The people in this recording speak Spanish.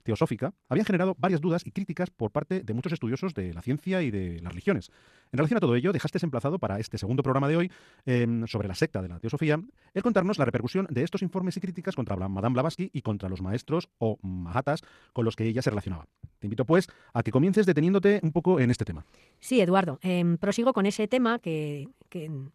teosófica habían generado varias dudas y críticas por parte de muchos estudiosos de la ciencia y de las religiones. En relación a todo ello, dejaste desemplazado para este segundo programa de hoy, eh, sobre la secta de la teosofía, el contarnos la repercusión de estos informes y críticas contra Madame Blavatsky y contra los maestros o mahatas con los que ella se relacionaba. Te invito, pues, a que comiences deteniéndote un poco en este tema. Sí, Eduardo. Eh, prosigo con ese tema que, que,